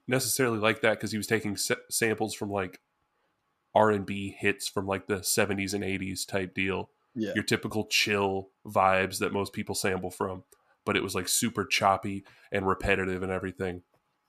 necessarily like that cuz he was taking s- samples from like R&B hits from like the 70s and 80s type deal. Yeah. Your typical chill vibes that most people sample from, but it was like super choppy and repetitive and everything.